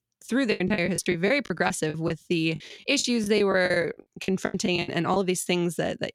through their entire history, very progressive with the issues they were confronting and, and all of these things that, that